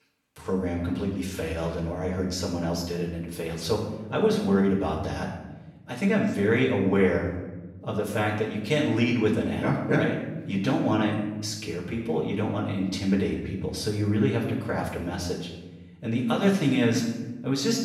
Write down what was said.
program completely failed" and or I heard someone else did it and it failed. So I was worried about that. I think I'm very aware of the fact that you can't lead with an app, yeah, yeah. right? You don't want to scare people, you don't want to intimidate people. So you really have to craft a message and the other thing is, I was just